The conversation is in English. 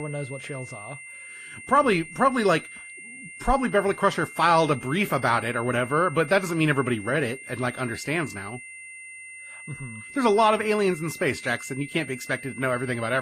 knows what shells are probably probably like Probably Beverly Crusher filed a brief about it or whatever, but that doesn't mean everybody read it and like understands now. Mm-hmm. There's a lot of aliens in space, Jackson. You can't be expected to know everything about